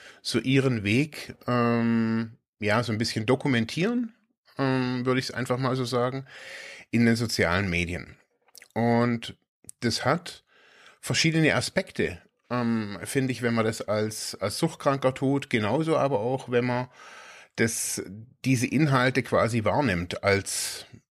so ihren Weg, ähm, ja, so ein bisschen dokumentieren, ähm, würde ich es einfach mal so sagen, in den sozialen Medien. Und das hat verschiedene Aspekte. Ähm, Finde ich, wenn man das als, als Suchtkranker tut, genauso aber auch, wenn man das, diese Inhalte quasi wahrnimmt, als